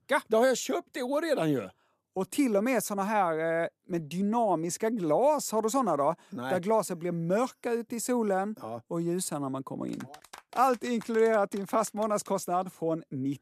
Det har jag köpt i år redan ju! Och till och med såna här med dynamiska glas, har du såna då? Nej. Där glasen blir mörka ute i solen ja. och ljusa när man kommer in. Allt inkluderat din fast månadskostnad från